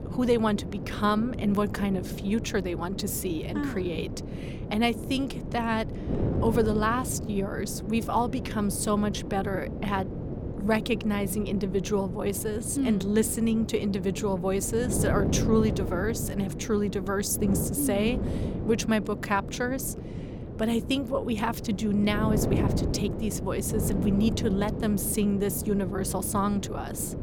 who they want to become and what kind of future they want to see and oh. create. And I think that over the last years, we've all become so much better at recognizing individual voices mm. and listening to individual voices that are truly diverse and have truly diverse things to mm. say, which my book captures. But I think what we have to do now is we have to take these voices and we need to let them sing this universal song to us.